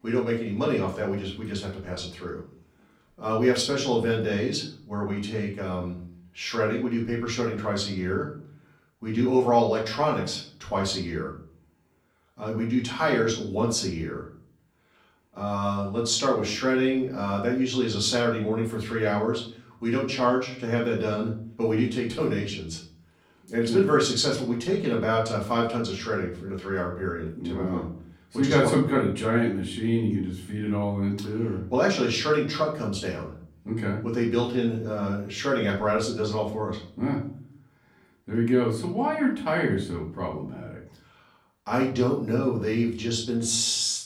We don't make any money off that. We just, we just have to pass it through. Uh, we have special event days where we take um, shredding. We do paper shredding twice a year. We do overall electronics twice a year. Uh, we do tires once a year. Uh, let's start with shredding. Uh, that usually is a Saturday morning for three hours. We don't charge to have that done, but we do take donations. And it's been very successful. We take in about uh, five tons of shredding in a three hour period typically. Wow. So you got quite... some kind of giant machine you can just feed it all into? Or... Well, actually, a shredding truck comes down okay, with a built in uh, shredding apparatus that does it all for us. Yeah. There you go. So, why are tires so problematic? i don't know they've just been